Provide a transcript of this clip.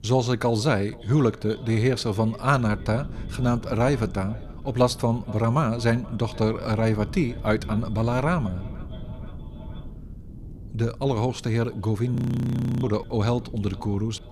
Zoals ik al zei, huwelijkte de heerser van Anartha, genaamd Raivata, op last van Brahma zijn dochter Raivati uit aan Balarama. De allerhoogste heer Govinda trouwde, o held onder de Kurus,